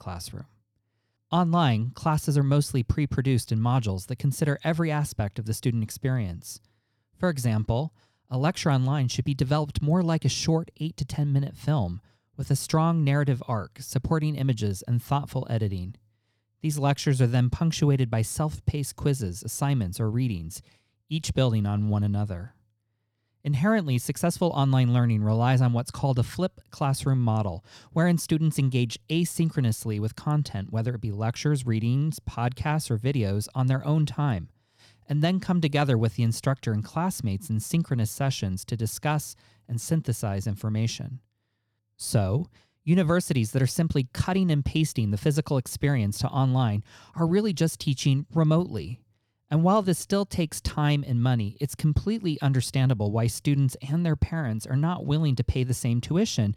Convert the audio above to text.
classroom. Online classes are mostly pre-produced in modules that consider every aspect of the student experience. For example, a lecture online should be developed more like a short 8 to 10-minute film with a strong narrative arc, supporting images and thoughtful editing. These lectures are then punctuated by self-paced quizzes, assignments or readings, each building on one another. Inherently successful online learning relies on what's called a flip classroom model, wherein students engage asynchronously with content, whether it be lectures, readings, podcasts, or videos on their own time, and then come together with the instructor and classmates in synchronous sessions to discuss and synthesize information. So, universities that are simply cutting and pasting the physical experience to online are really just teaching remotely. And while this still takes time and money, it's completely understandable why students and their parents are not willing to pay the same tuition